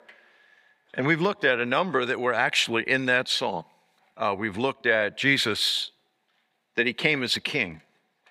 And we've looked at a number that were actually in that song. Uh, we've looked at Jesus, that he came as a king,